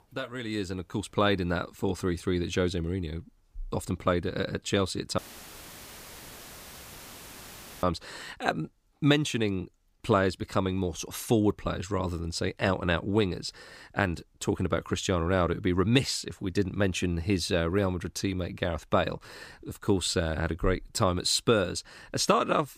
That really is, and of course, played in that 4 3 3 that Jose Mourinho often played at, at Chelsea at times. Um, mentioning. Players becoming more sort of forward players rather than say out and out wingers. And talking about Cristiano Ronaldo, it would be remiss if we didn't mention his uh, Real Madrid teammate Gareth Bale. Of course, uh, had a great time at Spurs. I started off